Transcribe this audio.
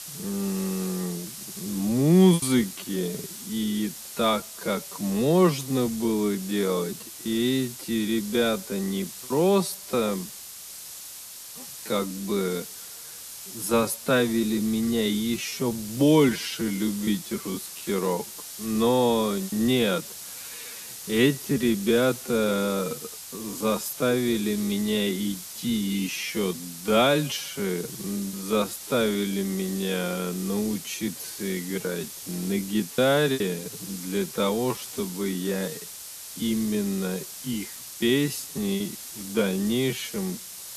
музыки и так, как можно было делать. И эти ребята не просто как бы заставили меня еще больше любить русский рок, но нет, эти ребята заставили меня идти еще дальше, заставили меня научиться играть на гитаре для того, чтобы я именно их песни в дальнейшем